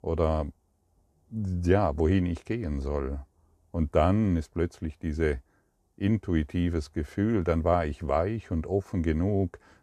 oder ja wohin ich gehen soll. Und dann ist plötzlich dieses intuitives Gefühl. Dann war ich weich und offen genug,